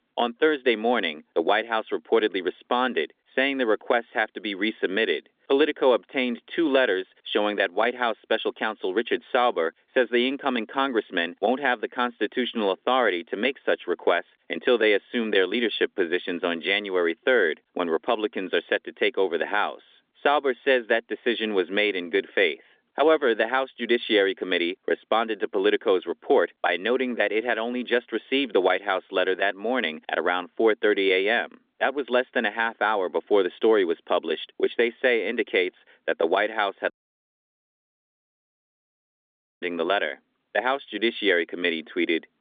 On Thursday morning, the White House reportedly responded, saying the requests have to be resubmitted. Politico obtained two letters showing that White House Special Counsel Richard Sauber says the incoming congressmen won't have the constitutional authority to make such requests until they assume their leadership positions on January 3rd, when Republicans are set to take over the House. Sauber says that decision was made in good faith. However, the House Judiciary Committee responded to Politico's report by noting that it had only just received the White House letter that morning at around 4:30 a.m. That was less than a half hour before the story was published, which they say indicates that the White House had sending the letter. The House Judiciary Committee tweeted,